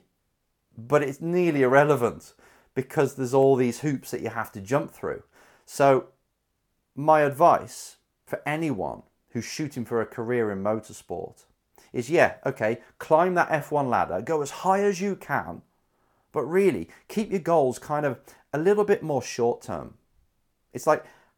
But it's nearly irrelevant because there's all these hoops that you have to jump through. So, my advice for anyone who's shooting for a career in motorsport is, Yeah, okay, climb that F1 ladder, go as high as you can, but really, keep your goals kind of a little bit more short term. It's like,